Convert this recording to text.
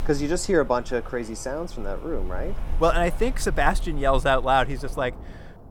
you just hear a bunch of crazy sounds from that room right well and i think sebastian yells out loud he's just like